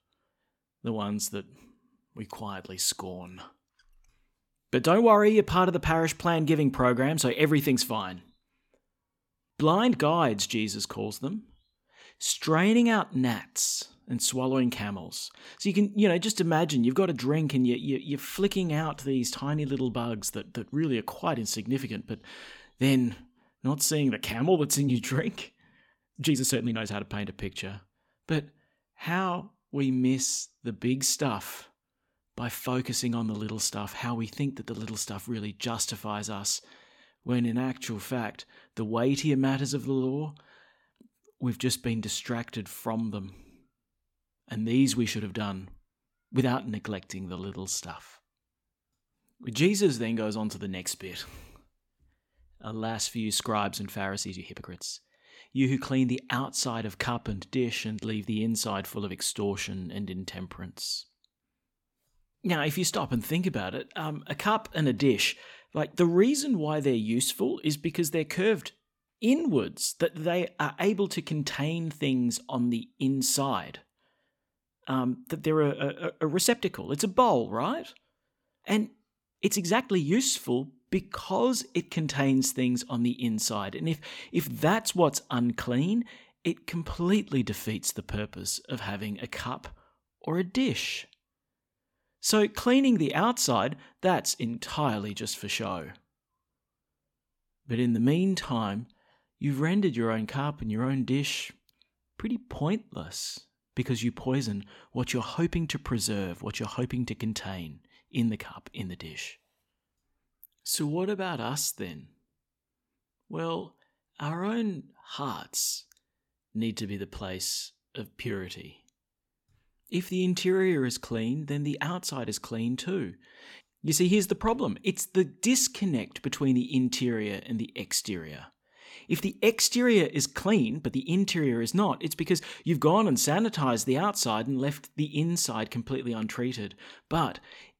the ones that we quietly scorn but don't worry you're part of the parish plan giving program so everything's fine blind guides jesus calls them straining out gnats and swallowing camels so you can you know just imagine you've got a drink and you're, you're flicking out these tiny little bugs that, that really are quite insignificant but then not seeing the camel that's in your drink jesus certainly knows how to paint a picture but how we miss the big stuff by focusing on the little stuff, how we think that the little stuff really justifies us, when in actual fact, the weightier matters of the law, we've just been distracted from them. And these we should have done without neglecting the little stuff. Jesus then goes on to the next bit Alas for you scribes and Pharisees, you hypocrites, you who clean the outside of cup and dish and leave the inside full of extortion and intemperance. Now, if you stop and think about it, um, a cup and a dish, like the reason why they're useful is because they're curved inwards, that they are able to contain things on the inside, um, that they're a, a, a receptacle. It's a bowl, right? And it's exactly useful because it contains things on the inside. And if, if that's what's unclean, it completely defeats the purpose of having a cup or a dish. So, cleaning the outside, that's entirely just for show. But in the meantime, you've rendered your own cup and your own dish pretty pointless because you poison what you're hoping to preserve, what you're hoping to contain in the cup, in the dish. So, what about us then? Well, our own hearts need to be the place of purity. If the interior is clean, then the outside is clean too. You see, here's the problem it's the disconnect between the interior and the exterior. If the exterior is clean but the interior is not, it's because you've gone and sanitized the outside and left the inside completely untreated. But